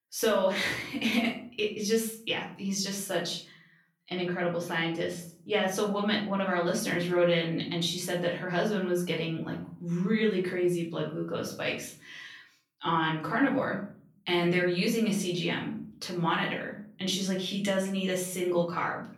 So it's just yeah, he's just such an incredible scientist. Yeah, so woman one of our listeners wrote in and she said that her husband was getting like really crazy blood glucose spikes on carnivore and they're using a CGM to monitor and she's like he doesn't eat a single carb.